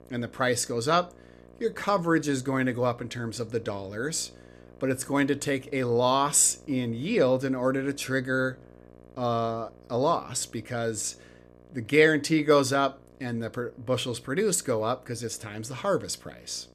and the price goes up, your coverage is going to go up in terms of the dollars. But it's going to take a loss in yield in order to trigger uh, a loss because the guarantee goes up and the per- bushels produced go up because it's times the harvest price.